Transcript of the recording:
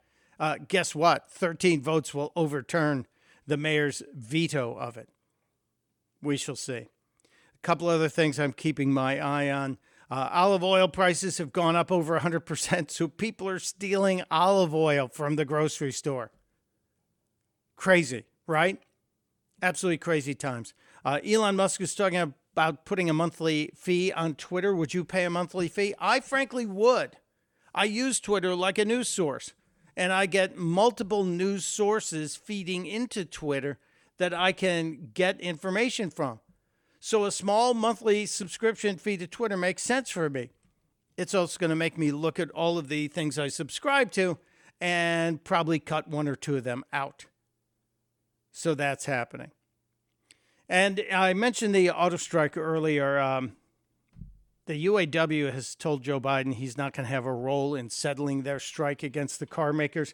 Uh, guess what? 13 votes will overturn the mayor's veto of it. We shall see. A couple other things I'm keeping my eye on. Uh, olive oil prices have gone up over 100%. So people are stealing olive oil from the grocery store. Crazy, right? Absolutely crazy times. Uh, Elon Musk is talking about putting a monthly fee on Twitter. Would you pay a monthly fee? I frankly would. I use Twitter like a news source, and I get multiple news sources feeding into Twitter that I can get information from so a small monthly subscription fee to twitter makes sense for me it's also going to make me look at all of the things i subscribe to and probably cut one or two of them out so that's happening and i mentioned the auto strike earlier um, the uaw has told joe biden he's not going to have a role in settling their strike against the car makers